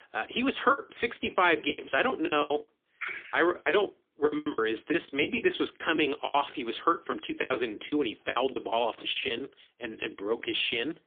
he was hurt sixty-five games. I don't know. I re- I don't remember. Is this maybe this was coming off? He was hurt from two thousand and two when he fouled the ball off his shin and and broke his shin.